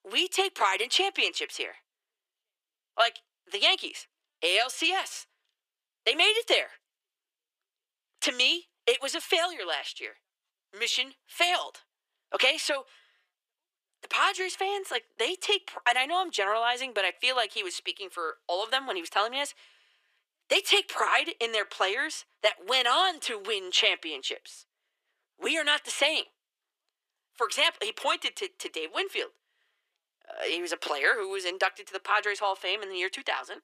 we take pride in championships here. Like the Yankees, ALCS, they made it there. To me. It was a failure last year. Mission failed. Okay. So the Padres fans, like they take, and I know I'm generalizing, but I feel like he was speaking for all of them when he was telling me this. They take pride in their players that went on to win championships. We are not the same. For example, he pointed to, to Dave Winfield. Uh, he was a player who was inducted to the Padres Hall of Fame in the year 2000.